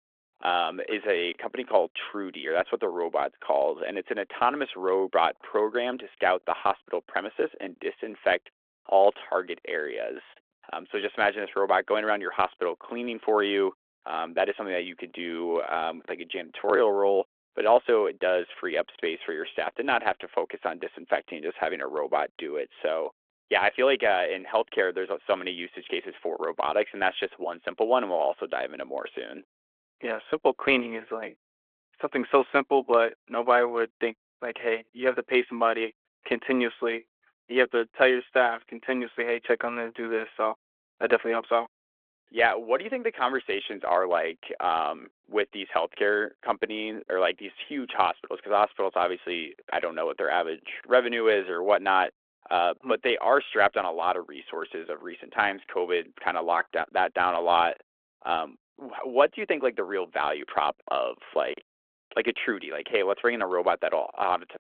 um, is a company called Trudy, or that's what the robot's called. And it's an autonomous robot program to scout the hospital premises and disinfect all target areas. Um, so just imagine this robot going around your hospital cleaning for you. Um, that is something that you could do um, like a janitorial role. But also it does free up space for your staff to not have to focus on disinfecting, just having a robot do it. So yeah, I feel like uh, in healthcare, there's so many usage cases for robotics and that's just one simple one. And we'll also dive into more soon. Yeah. Simple cleaning is like something so simple, but nobody would think like, Hey, you have to pay somebody continuously. You have to tell your staff continuously, Hey, check on this, do this. So that definitely helps out. Yeah, what do you think the conversations are like um, with these healthcare companies or like these huge hospitals? Because hospitals, obviously, I don't know what their average revenue is or whatnot, uh, mm-hmm. but they are strapped on a lot of resources of recent times. COVID kind of locked that down a lot. Um, what do you think, like the real value prop of like like a Trudy, like hey, let's bring in a robot that'll aut-